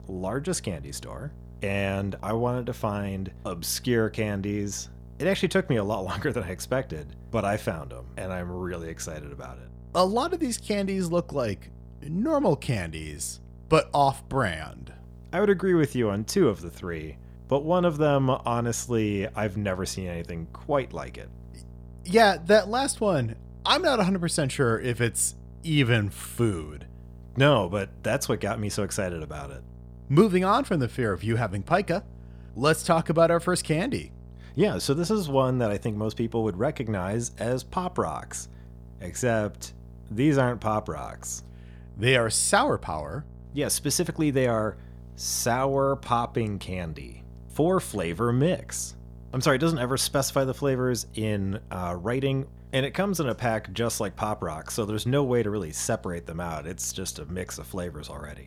largest candy store and I wanted to find obscure candies. It actually took me a lot longer than I expected, but I found them and I'm really excited about it. A lot of these candies look like normal candies, but off brand. I would agree with you on two of the three. But one of them, honestly, I've never seen anything quite like it. Yeah, that last one, I'm not 100% sure if it's even food. No, but that's what got me so excited about it. Moving on from the fear of you having pica, let's talk about our first candy. Yeah, so this is one that I think most people would recognize as pop rocks. Except these aren't pop rocks, they are sour power. Yeah, specifically, they are sour popping candy. Four flavor mix. I'm sorry, it doesn't ever specify the flavors in uh, writing, and it comes in a pack just like Pop Rock, so there's no way to really separate them out. It's just a mix of flavors already.